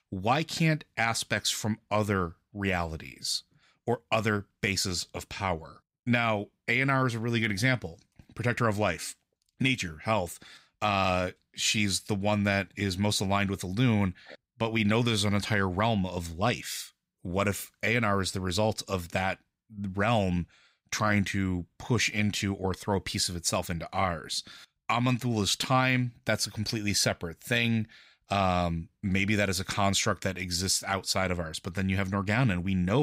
why can't aspects from other realities or other bases of power now a.n.r. is a really good example protector of life nature health uh she's the one that is most aligned with the loon but we know there's an entire realm of life what if a.n.r. is the result of that realm Trying to push into or throw a piece of itself into ours. Amanthul is time. That's a completely separate thing. Um, maybe that is a construct that exists outside of ours. But then you have Norgan, and we